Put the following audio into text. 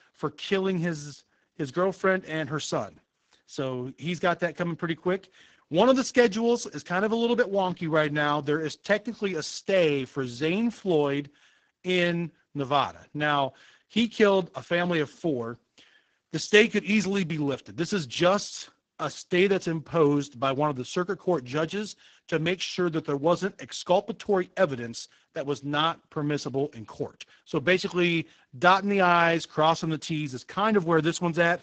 for killing his his girlfriend and her son, so he's got that coming pretty quick. One of the schedules is kind of a little bit wonky right now. There is technically a stay for Zane Floyd in Nevada. Now he killed a family of four. The stay could easily be lifted. This is just. A stay that's imposed by one of the circuit court judges to make sure that there wasn't exculpatory evidence that was not permissible in court. So basically, dotting the I's, crossing the T's is kind of where this one's at.